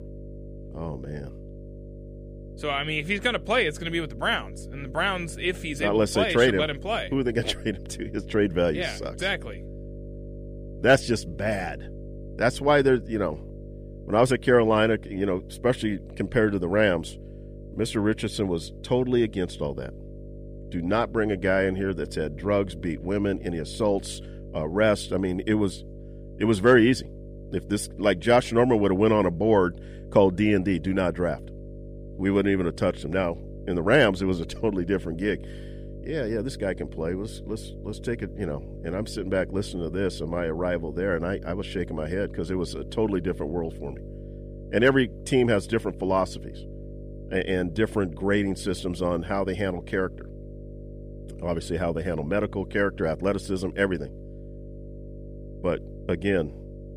Oh, man. So I mean, if he's gonna play, it's gonna be with the Browns. And the Browns, if he's not able to play, trade should him. let him play. Who are they gonna trade him to? His trade value yeah, sucks. Exactly. That's just bad. That's why they you know, when I was at Carolina, you know, especially compared to the Rams, Mister Richardson was totally against all that. Do not bring a guy in here that's had drugs, beat women, any assaults, arrest. I mean, it was it was very easy. If this like Josh Norman would have went on a board called D D, do not draft. We wouldn't even have touched him. Now, in the Rams, it was a totally different gig. Yeah, yeah, this guy can play. Let's let's, let's take it, you know. And I'm sitting back listening to this and my arrival there, and I, I was shaking my head because it was a totally different world for me. And every team has different philosophies and, and different grading systems on how they handle character, obviously how they handle medical character, athleticism, everything. But, again,